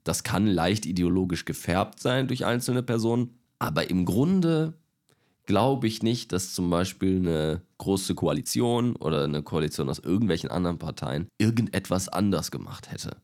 Das kann leicht ideologisch gefärbt sein durch einzelne Personen, aber im Grunde glaube ich nicht, dass zum Beispiel eine große Koalition oder eine Koalition aus irgendwelchen anderen Parteien irgendetwas anders gemacht hätte.